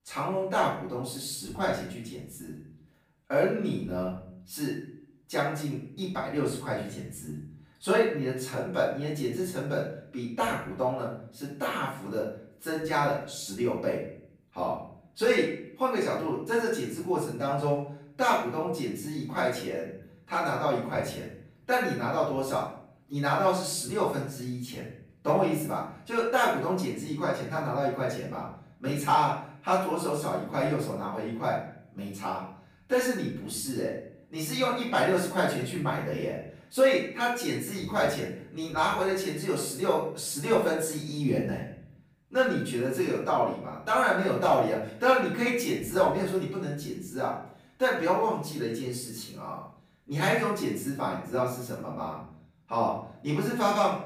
长荣大股东是十块钱去减资。而你呢，是将近一百六十块去减资，所以你的成本，你的减资成本比大股东呢是大幅的增加了十六倍。好，所以换个角度，在这减资过程当中，大股东减资一块钱，他拿到一块钱，但你拿到多少？你拿到是十六分之一钱，懂我意思吧？就大股东减资一块钱，他拿到一块钱嘛，没差，他左手少一块，右手拿回一块，没差。但是你不是诶、欸，你是用一百六十块钱去买的耶，所以他减资一块钱，你拿回的钱只有十六十六分之一元呢、欸？那你觉得这个有道理吗？当然没有道理啊，当然你可以减资啊，我没有说你不能减资啊，但不要忘记了一件事情啊，你还有一种减资法，你知道是什么吗？好、哦，你不是发放